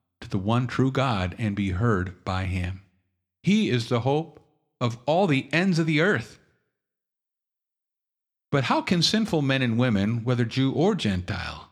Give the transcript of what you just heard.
to the one true God and be heard by him. He is the hope of all the ends of the earth. But how can sinful men and women, whether Jew or Gentile,